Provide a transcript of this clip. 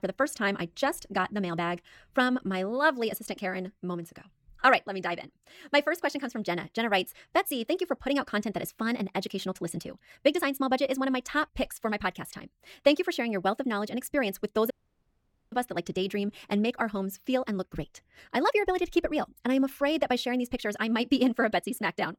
for the first time. I just got the mailbag from my lovely assistant Karen moments ago. All right, let me dive in. My first question comes from Jenna. Jenna writes, Betsy, thank you for putting out content that is fun and educational to listen to. Big Design Small Budget is one of my top picks for my podcast time. Thank you for sharing your wealth of knowledge and experience with those of us that like to daydream and make our homes feel and look great. I love your ability to keep it real, and I am afraid that by sharing these pictures, I might be in for a Betsy SmackDown.